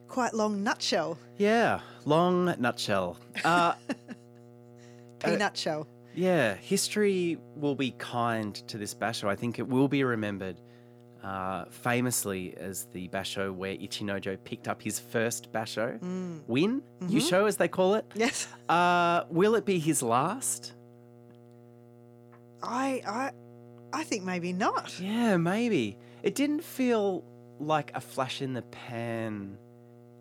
quite long nutshell. Yeah, long nutshell. Uh, a nutshell. Uh, yeah, history will be kind to this Basho. I think it will be remembered uh, famously as the Basho where Ichinojo picked up his first Basho. Mm. Win? Mm-hmm. show, as they call it? Yes. Uh, will it be his last? I I... I think maybe not. Yeah, maybe. It didn't feel like a flash in the pan